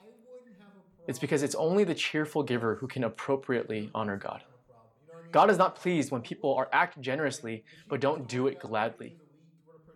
it's because it's only the cheerful giver who can appropriately honor god god is not pleased when people are act generously but don't do it gladly